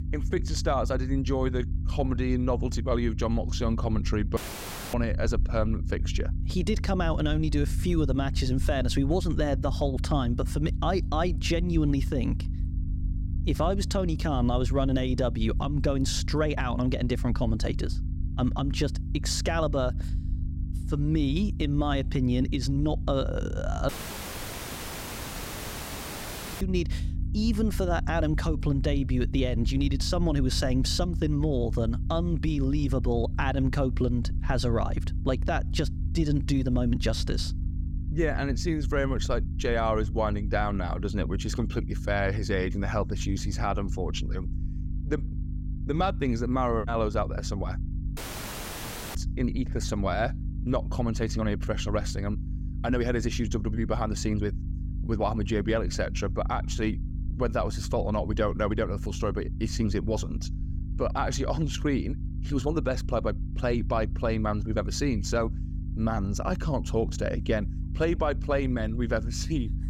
in fixture stars, I did enjoy the comedy and novelty value of John Moxie on commentary. But want it as a permanent fixture. He did come out and only do a few of the matches. In fairness, he wasn't there the whole time. But for me, I, I genuinely think if I was Tony Khan, and I was running AEW, I'm going straight out. and I'm getting different commentators. I'm. I'm just Excalibur. For me, in my opinion, is not a a you need even for that Adam Copeland debut at the end. You needed someone who was saying something more than unbelievable. Adam Copeland has arrived. Like that just didn't do the moment justice. Yeah, and it seems very much like Jr. is winding down now, doesn't it? Which is completely fair. His age and the health issues he's had, unfortunately. The the mad thing is that Mario Mello's out there somewhere. in the ether somewhere, not commentating on any professional wrestling. And I know he had his issues WWE behind the scenes with with what happened JBL etc. But actually, whether that was his fault or not, we don't know. We don't know the full story. But it seems it wasn't. But actually, on the screen, he was one of the best play by play by play we've ever seen. So, man's I can't talk today again. Play by play men we've ever seen.